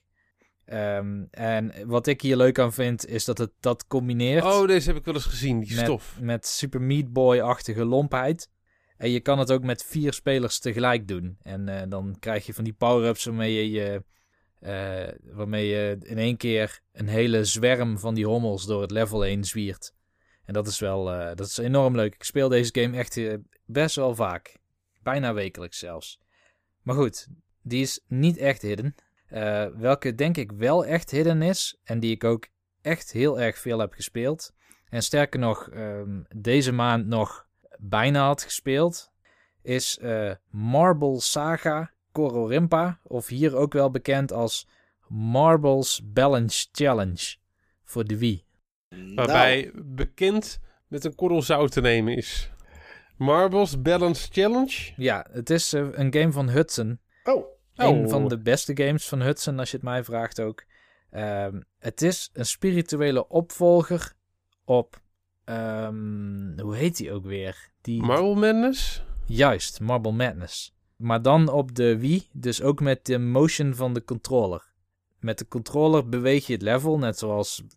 en wat ik hier leuk aan vind, is dat het dat combineert... Oh, deze heb ik wel eens gezien, die stof. ...met, met super Meat Boy-achtige lompheid... En je kan het ook met vier spelers tegelijk doen. En uh, dan krijg je van die power-ups waarmee je, uh, waarmee je in één keer een hele zwerm van die hommels door het level 1 zwiert. En dat is wel uh, dat is enorm leuk. Ik speel deze game echt uh, best wel vaak. Bijna wekelijks zelfs. Maar goed, die is niet echt hidden. Uh, welke denk ik wel echt hidden is. En die ik ook echt heel erg veel heb gespeeld. En sterker nog, um, deze maand nog bijna had gespeeld, is uh, Marble Saga Cororimpa, of hier ook wel bekend als Marble's Balance Challenge voor de Wii. Waarbij nou. bekend met een korrel zout te nemen is Marble's Balance Challenge? Ja, het is uh, een game van Hudson. Oh. Oh. Een van de beste games van Hudson, als je het mij vraagt ook. Uh, het is een spirituele opvolger op... Um, hoe heet die ook weer? Die... Marble Madness? Juist, Marble Madness. Maar dan op de Wii, dus ook met de motion van de controller. Met de controller beweeg je het level, net zoals